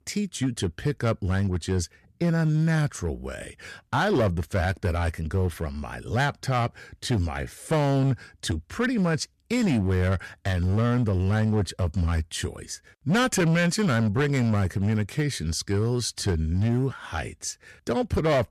teach you to pick up languages in a natural way. I love the fact that I can go from my laptop to my phone to pretty much Anywhere and learn the language of my choice. Not to mention, I'm bringing my communication skills to new heights. Don't put off